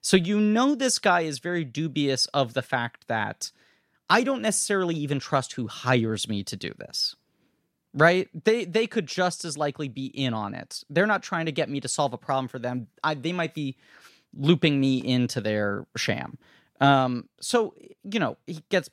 So you know this guy is very dubious of the fact that I don't necessarily even trust who hires me to do this right they They could just as likely be in on it. They're not trying to get me to solve a problem for them. I, they might be looping me into their sham. Um So you know, he gets